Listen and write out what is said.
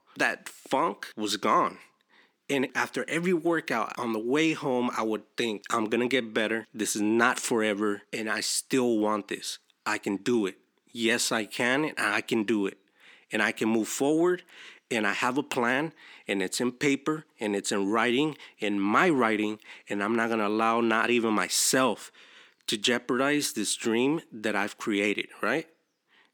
that funk was gone and after every workout on the way home i would think i'm gonna get better this is not forever and i still want this i can do it yes i can and i can do it and i can move forward and i have a plan and it's in paper and it's in writing and my writing and i'm not gonna allow not even myself to jeopardize this dream that I've created, right?